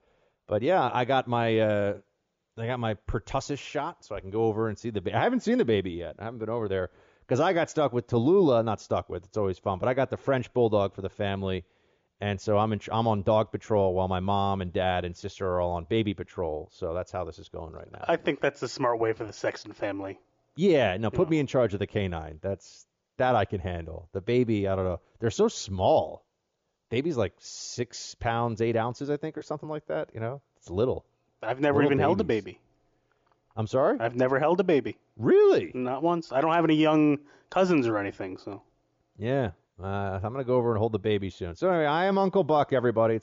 but yeah, I got my uh, I got my pertussis shot, so I can go over and see the baby. I haven't seen the baby yet. I haven't been over there because I got stuck with Tallulah. Not stuck with. It's always fun, but I got the French bulldog for the family, and so I'm in, I'm on dog patrol while my mom and dad and sister are all on baby patrol. So that's how this is going right now. I think that's a smart way for the Sexton family. Yeah, Now yeah. put me in charge of the canine. That's that I can handle. The baby, I don't know. They're so small. Baby's like six pounds, eight ounces, I think, or something like that. You know, it's little. I've never little even babies. held a baby. I'm sorry? I've never held a baby. Really? Not once. I don't have any young cousins or anything. So, yeah. Uh, I'm going to go over and hold the baby soon. So, anyway, I am Uncle Buck, everybody.